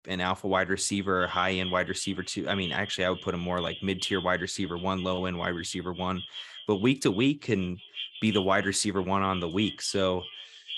an alpha wide receiver, high end wide receiver. too. I mean, actually, I would put him more like mid tier wide receiver one, low end wide receiver one. But week to week, can be the wide receiver one on the week. So.